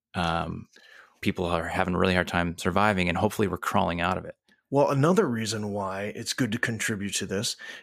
um, people are having a really hard time surviving and hopefully we're crawling out of it. Well, another reason why it's good to contribute to this